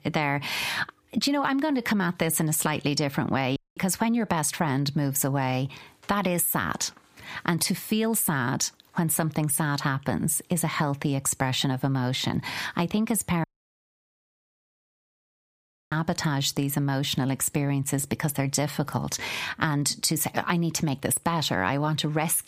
there. Do you know, I'm going to come at this in a slightly different way because when your best friend moves away, that is sad. And to feel sad when something sad happens is a healthy expression of emotion i think as parents sabotage these emotional experiences because they're difficult and to say i need to make this better i want to